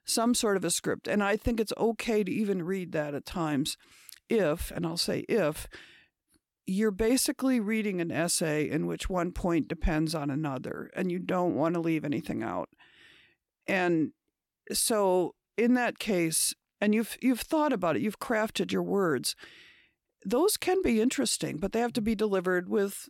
some sort of a script. And I think it's okay to even read that at times if and i'll say if you're basically reading an essay in which one point depends on another and you don't want to leave anything out and so in that case and you you've thought about it you've crafted your words those can be interesting but they have to be delivered with